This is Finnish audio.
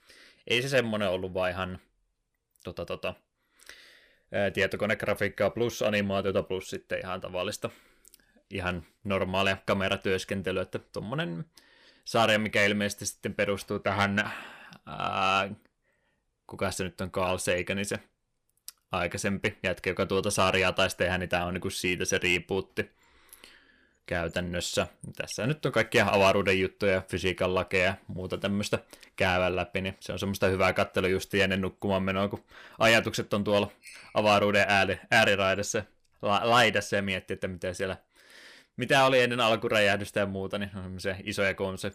ei se semmoinen ollut vaihan Tota, tota. Tietokone plus animaatiota plus sitten ihan tavallista, ihan normaalia kameratyöskentelyä, että tuommoinen sarja, mikä ilmeisesti sitten perustuu tähän, kukas se nyt on, Carl niin se aikaisempi jätkä, joka tuota sarjaa taisi tehdä, niin tämä on niin kuin siitä se rebootti käytännössä. Tässä nyt on kaikkia avaruuden juttuja, fysiikan lakeja ja muuta tämmöistä käyvän läpi, niin se on semmoista hyvää kattelua just ennen nukkumaan menoon, kun ajatukset on tuolla avaruuden ääri, ääriraidassa la, laidassa ja miettii, että mitä siellä, mitä oli ennen alkuräjähdystä ja muuta, niin on semmoisia isoja